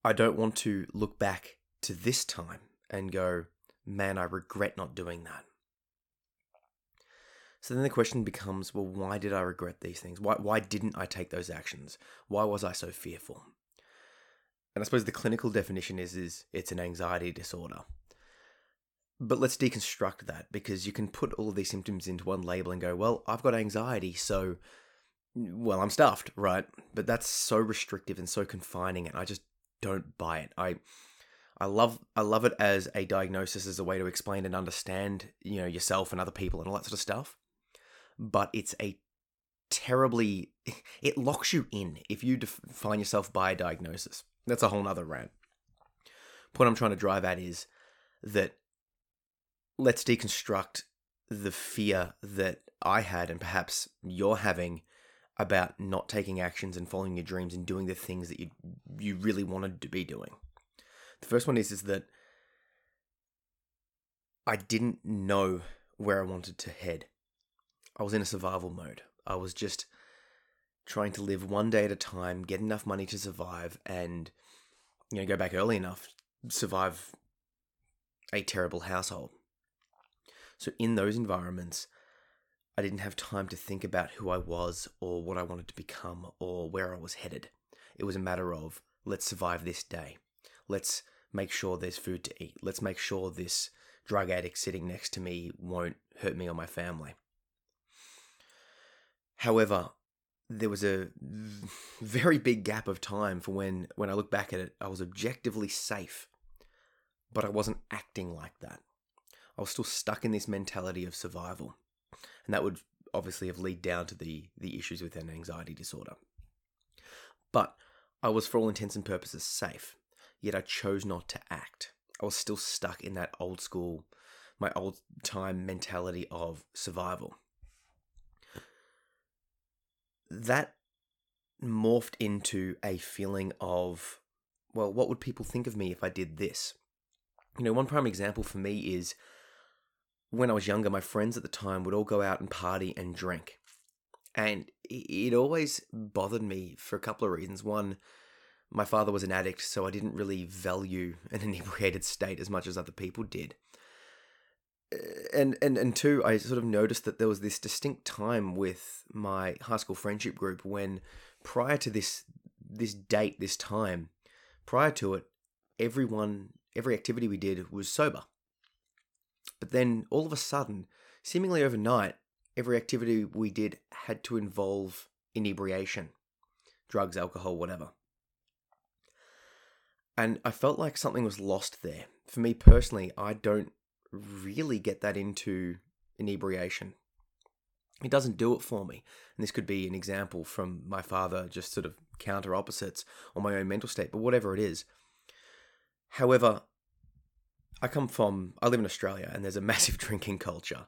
i don't want to look back to this time and go man i regret not doing that so then the question becomes well why did i regret these things why why didn't i take those actions why was i so fearful and I suppose the clinical definition is is it's an anxiety disorder. But let's deconstruct that because you can put all of these symptoms into one label and go, well, I've got anxiety, so well, I'm stuffed, right? But that's so restrictive and so confining, and I just don't buy it. I I love I love it as a diagnosis, as a way to explain and understand you know yourself and other people and all that sort of stuff. But it's a terribly it locks you in if you def- define yourself by a diagnosis. That's a whole other rant. Point I'm trying to drive at is that let's deconstruct the fear that I had and perhaps you're having about not taking actions and following your dreams and doing the things that you you really wanted to be doing. The first one is, is that I didn't know where I wanted to head. I was in a survival mode. I was just Trying to live one day at a time, get enough money to survive and you know go back early enough, survive a terrible household. So in those environments, I didn't have time to think about who I was or what I wanted to become or where I was headed. It was a matter of let's survive this day. Let's make sure there's food to eat. Let's make sure this drug addict sitting next to me won't hurt me or my family. However, there was a very big gap of time for when, when, I look back at it, I was objectively safe, but I wasn't acting like that. I was still stuck in this mentality of survival. And that would obviously have lead down to the, the issues with an anxiety disorder, but I was for all intents and purposes safe yet. I chose not to act. I was still stuck in that old school, my old time mentality of survival. That morphed into a feeling of, well, what would people think of me if I did this? You know, one prime example for me is when I was younger, my friends at the time would all go out and party and drink. And it always bothered me for a couple of reasons. One, my father was an addict, so I didn't really value an inebriated state as much as other people did and and and two i sort of noticed that there was this distinct time with my high school friendship group when prior to this this date this time prior to it everyone every activity we did was sober but then all of a sudden seemingly overnight every activity we did had to involve inebriation drugs alcohol whatever and i felt like something was lost there for me personally i don't Really get that into inebriation. It doesn't do it for me, and this could be an example from my father, just sort of counter opposites or my own mental state. But whatever it is, however, I come from. I live in Australia, and there's a massive drinking culture,